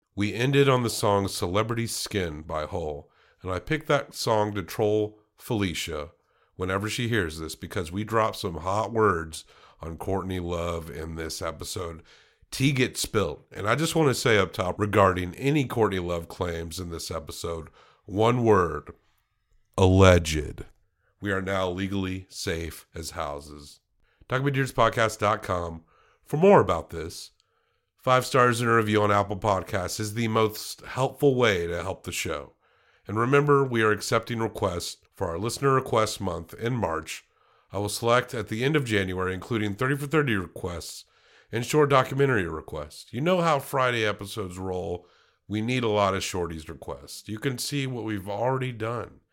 We ended on the song "Celebrity Skin" by Hole, and I picked that song to troll Felicia whenever she hears this because we drop some hot words on Courtney Love in this episode, tea gets spilt. And I just want to say up top regarding any Courtney Love claims in this episode, one word, alleged. We are now legally safe as houses. Talk TalkAboutDeersPodcast.com for more about this. Five stars in a review on Apple Podcasts is the most helpful way to help the show. And remember, we are accepting requests for our listener request month in March, I will select at the end of January, including 30 for 30 requests and short documentary requests. You know how Friday episodes roll. We need a lot of shorties requests. You can see what we've already done